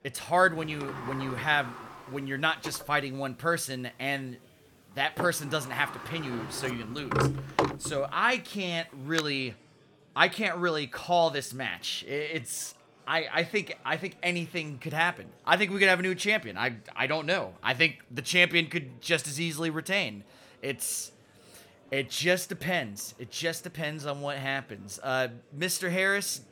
It's hard when you when you have when you're not just fighting one person and that person doesn't have to pin you so you can lose. So I can't really, I can't really call this match. It's I, I think I think anything could happen. I think we could have a new champion. I I don't know. I think the champion could just as easily retain. It's it just depends. It just depends on what happens. Uh Mr. Harris,